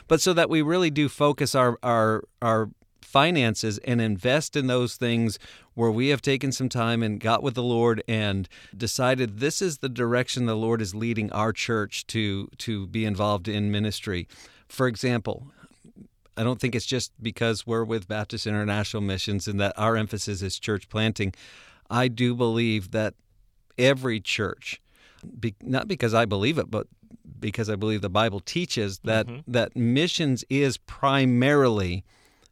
But so that we really do focus our our, our, finances and invest in those things where we have taken some time and got with the lord and decided this is the direction the lord is leading our church to to be involved in ministry for example i don't think it's just because we're with baptist international missions and that our emphasis is church planting i do believe that every church be, not because i believe it but because i believe the bible teaches that mm-hmm. that missions is primarily